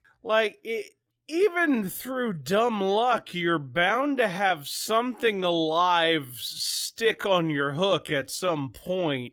like it. Even through dumb luck, you're bound to have something alive stick on your hook at some point.